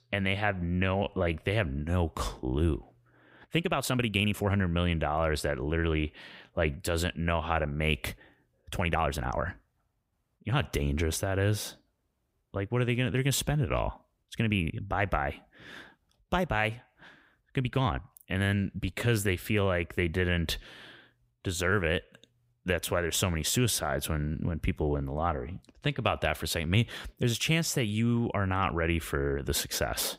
and they have no like they have no clue. Think about somebody gaining four hundred million dollars that literally. Like doesn't know how to make twenty dollars an hour. You know how dangerous that is? Like what are they gonna they're gonna spend it all? It's gonna be bye bye. Bye bye. It's gonna be gone. And then because they feel like they didn't deserve it, that's why there's so many suicides when when people win the lottery. Think about that for a second. May, there's a chance that you are not ready for the success